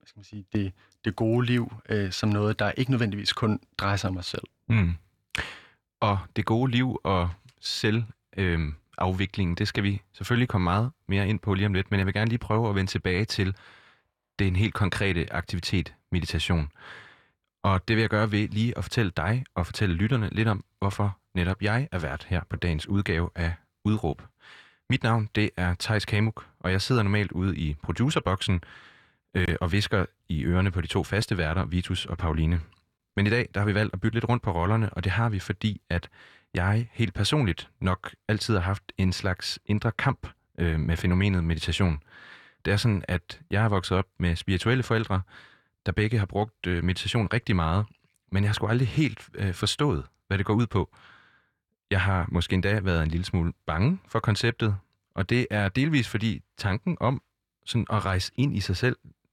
hvad skal man sige, det, det gode liv, øh, som noget, der ikke nødvendigvis kun drejer sig om os selv. Mm. Og det gode liv og selv selvafviklingen, øh, det skal vi selvfølgelig komme meget mere ind på lige om lidt, men jeg vil gerne lige prøve at vende tilbage til, det er en helt konkrete aktivitet, meditation. Og det vil jeg gøre ved lige at fortælle dig og fortælle lytterne lidt om, hvorfor netop jeg er vært her på dagens udgave af Udråb. Mit navn det er Tejs Kamuk, og jeg sidder normalt ude i producerboksen øh, og visker i ørerne på de to faste værter, Vitus og Pauline. Men i dag, der har vi valgt at bytte lidt rundt på rollerne, og det har vi fordi, at jeg helt personligt nok altid har haft en slags indre kamp øh, med fænomenet meditation. Det er sådan, at jeg har vokset op med spirituelle forældre, der begge har brugt meditation rigtig meget, men jeg har sgu aldrig helt forstået, hvad det går ud på. Jeg har måske endda været en lille smule bange for konceptet, og det er delvis fordi tanken om sådan at rejse ind i sig selv